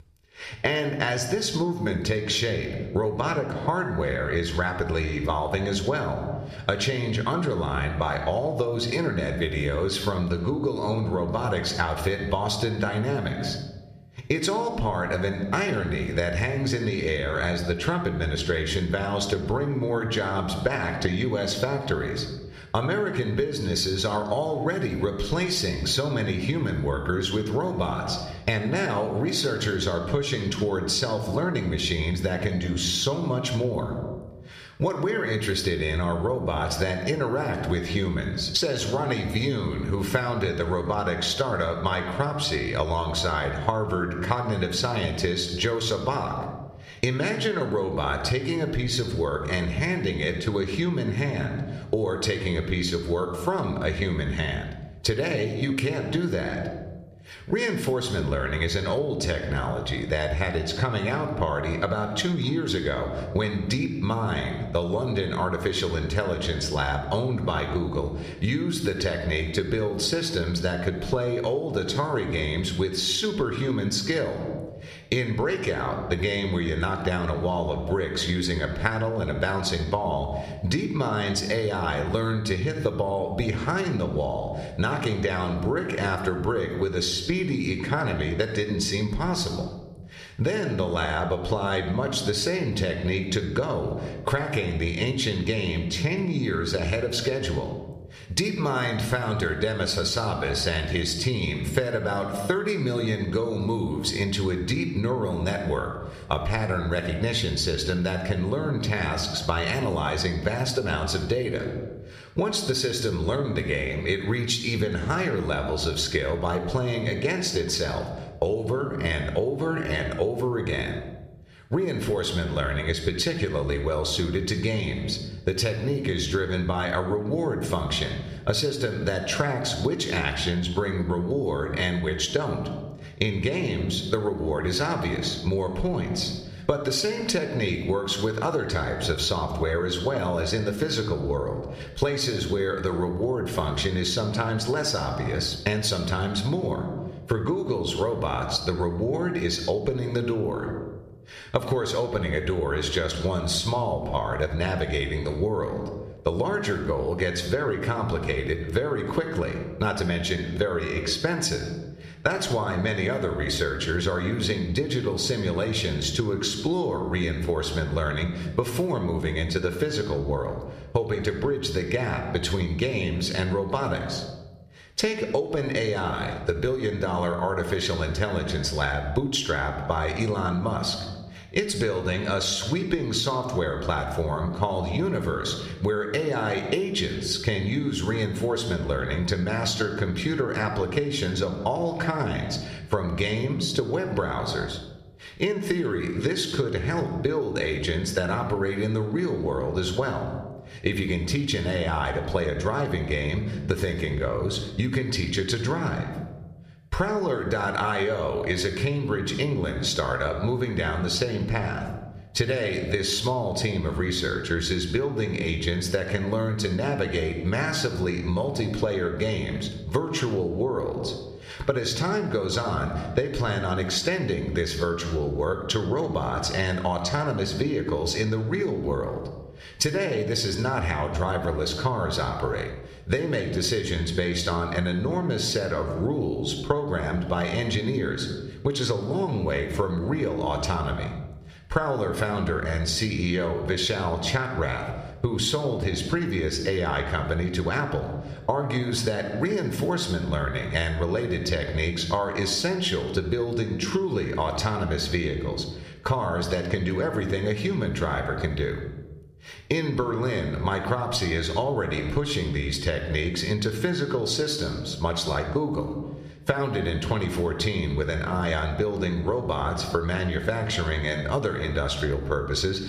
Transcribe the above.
And as this movement takes shape, robotic hardware is rapidly evolving as well, a change underlined by all those internet videos from the Google-owned robotics outfit Boston Dynamics. It's all part of an irony that hangs in the air as the Trump administration vows to bring more jobs back to U.S. factories. American businesses are already replacing so many human workers with robots, and now researchers are pushing toward self learning machines that can do so much more. What we're interested in are robots that interact with humans, says Ronnie Vune, who founded the robotic startup Micropsy alongside Harvard cognitive scientist Joe Sabak. Imagine a robot taking a piece of work and handing it to a human hand, or taking a piece of work from a human hand. Today you can't do that. Reinforcement learning is an old technology that had its coming out party about two years ago when DeepMind, the London artificial intelligence lab owned by Google, used the technique to build systems that could play old Atari games with superhuman skill. In Breakout, the game where you knock down a wall of bricks using a paddle and a bouncing ball, DeepMind's AI learned to hit the ball behind the wall, knocking down brick after brick with a speedy economy that didn't seem possible. Then the lab applied much the same technique to Go, cracking the ancient game ten years ahead of schedule. DeepMind founder Demis Hassabis and his team fed about 30 million go moves into a deep neural network, a pattern recognition system that can learn tasks by analyzing vast amounts of data. Once the system learned the game, it reached even higher levels of skill by playing against itself over and over and over again. Reinforcement learning is particularly well suited to games. The technique is driven by a reward function, a system that tracks which actions bring reward and which don't. In games, the reward is obvious, more points. But the same technique works with other types of software as well as in the physical world, places where the reward function is sometimes less obvious and sometimes more. For Google's robots, the reward is opening the door. Of course, opening a door is just one small part of navigating the world. The larger goal gets very complicated very quickly, not to mention very expensive. That's why many other researchers are using digital simulations to explore reinforcement learning before moving into the physical world, hoping to bridge the gap between games and robotics. Take OpenAI, the billion-dollar artificial intelligence lab bootstrapped by Elon Musk. It's building a sweeping software platform called Universe where AI agents can use reinforcement learning to master computer applications of all kinds from games to web browsers. In theory, this could help build agents that operate in the real world as well. If you can teach an AI to play a driving game, the thinking goes, you can teach it to drive. Prowler.io is a Cambridge, England startup moving down the same path. Today, this small team of researchers is building agents that can learn to navigate massively multiplayer games, virtual worlds. But as time goes on, they plan on extending this virtual work to robots and autonomous vehicles in the real world. Today, this is not how driverless cars operate they make decisions based on an enormous set of rules programmed by engineers which is a long way from real autonomy prowler founder and ceo vishal chatrath who sold his previous ai company to apple argues that reinforcement learning and related techniques are essential to building truly autonomous vehicles cars that can do everything a human driver can do in Berlin, Micropsy is already pushing these techniques into physical systems, much like Google. Founded in 2014 with an eye on building robots for manufacturing and other industrial purposes,